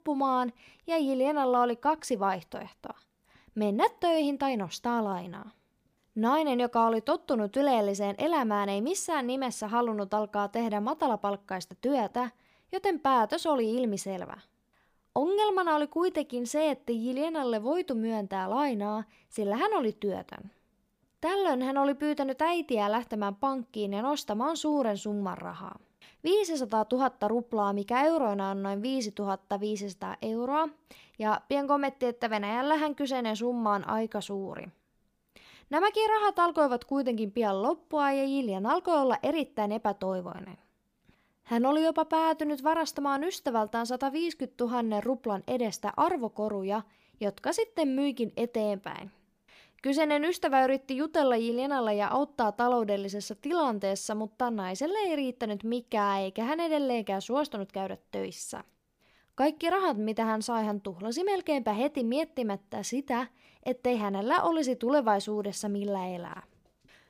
ja Jiljenalla oli kaksi vaihtoehtoa. Mennä töihin tai nostaa lainaa. Nainen, joka oli tottunut yleelliseen elämään, ei missään nimessä halunnut alkaa tehdä matalapalkkaista työtä, joten päätös oli ilmiselvä. Ongelmana oli kuitenkin se, että Jilinalle voitu myöntää lainaa, sillä hän oli työtön. Tällöin hän oli pyytänyt äitiä lähtemään pankkiin ja nostamaan suuren summan rahaa. 500 000 ruplaa, mikä euroina on noin 5500 euroa, ja pian kommentti, että Venäjällähän kyseinen summa on aika suuri. Nämäkin rahat alkoivat kuitenkin pian loppua ja Jiljan alkoi olla erittäin epätoivoinen. Hän oli jopa päätynyt varastamaan ystävältään 150 000 ruplan edestä arvokoruja, jotka sitten myikin eteenpäin. Kyseinen ystävä yritti jutella Jiljanalle ja auttaa taloudellisessa tilanteessa, mutta naiselle ei riittänyt mikään eikä hän edelleenkään suostunut käydä töissä. Kaikki rahat, mitä hän sai, hän tuhlasi melkeinpä heti miettimättä sitä, ettei hänellä olisi tulevaisuudessa millä elää.